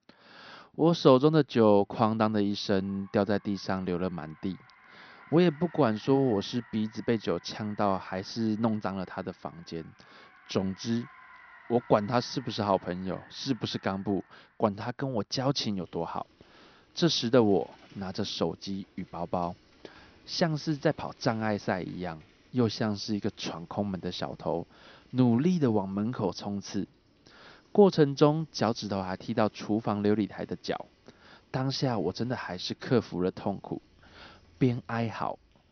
。我手中的酒哐当的一声掉在地上，流了满地。我也不管说我是鼻子被酒呛到，还是弄脏了他的房间。总之，我管他是不是好朋友，是不是刚布，管他跟我交情有多好。这时的我拿着手机与包包，像是在跑障碍赛一样。又像是一个闯空门的小偷，努力的往门口冲刺，过程中脚趾头还踢到厨房琉璃台的脚。当下我真的还是克服了痛苦，边哀嚎